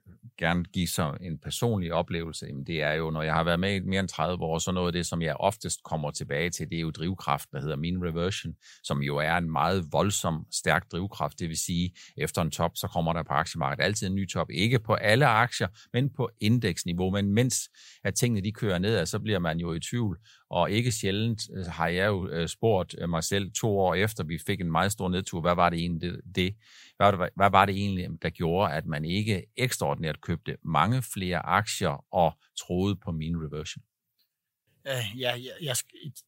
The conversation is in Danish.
gerne give sig en personlig oplevelse, det er jo, når jeg har været med i mere end 30 år, så noget af det, som jeg oftest kommer tilbage til, det er jo drivkraft, der hedder min Reversion, som jo er en meget voldsom, stærk drivkraft. Det vil sige, efter en top, så kommer der på aktiemarkedet altid en ny top. Ikke på alle aktier, men på indeksniveau. Men mens at tingene de kører nedad, så bliver man jo i tvivl, og ikke sjældent så har jeg jo spurgt mig selv to år efter, at vi fik en meget stor nedtur, hvad var det, egentlig, det? Hvad, var det, hvad var det egentlig, der gjorde, at man ikke ekstraordinært købte mange flere aktier og troede på min reversion? Æh, ja, jeg, jeg,